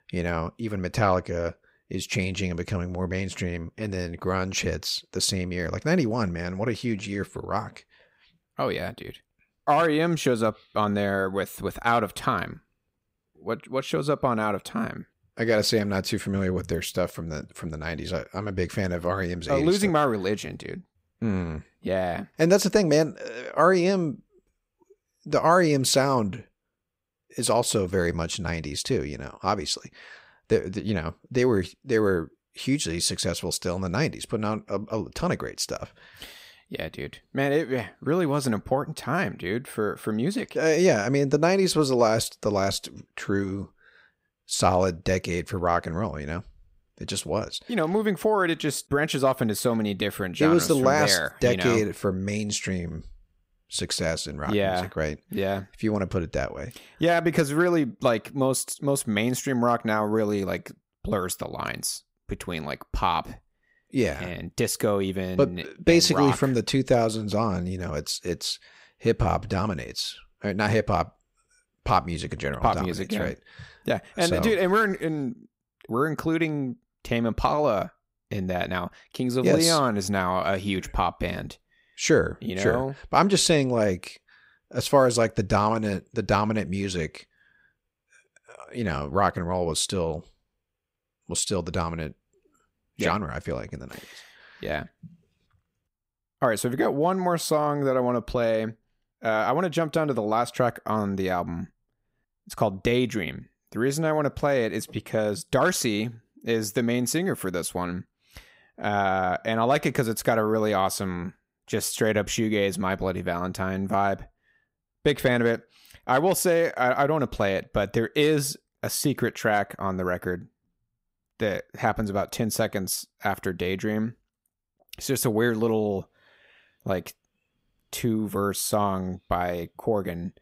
you know even metallica is changing and becoming more mainstream and then grunge hits the same year like 91 man what a huge year for rock oh yeah dude rem shows up on there with with out of time what what shows up on out of time I gotta say, I'm not too familiar with their stuff from the from the 90s. I, I'm a big fan of REM's oh, 80s, "Losing though. My Religion," dude. Mm, yeah, and that's the thing, man. REM, the REM sound is also very much 90s too. You know, obviously, the, the, you know they were they were hugely successful still in the 90s, putting out a, a ton of great stuff. Yeah, dude, man, it really was an important time, dude, for for music. Uh, yeah, I mean, the 90s was the last the last true. Solid decade for rock and roll, you know. It just was, you know. Moving forward, it just branches off into so many different. Genres it was the last there, decade you know? for mainstream success in rock yeah. music, right? Yeah, if you want to put it that way. Yeah, because really, like most most mainstream rock now really like blurs the lines between like pop, yeah, and disco. Even, but basically, rock. from the two thousands on, you know, it's it's hip hop dominates, All right, not hip hop, pop music in general. Pop music, yeah. right? Yeah, and so. dude, and we're in, in, we're including Tame Impala in that now. Kings of yes. Leon is now a huge pop band, sure, you know? sure. But I'm just saying, like, as far as like the dominant the dominant music, you know, rock and roll was still was still the dominant yeah. genre. I feel like in the '90s. Yeah. All right, so we've got one more song that I want to play. Uh, I want to jump down to the last track on the album. It's called Daydream. The reason I want to play it is because Darcy is the main singer for this one. Uh, and I like it because it's got a really awesome, just straight up shoegaze, My Bloody Valentine vibe. Big fan of it. I will say I, I don't want to play it, but there is a secret track on the record that happens about 10 seconds after Daydream. It's just a weird little, like, two verse song by Corgan.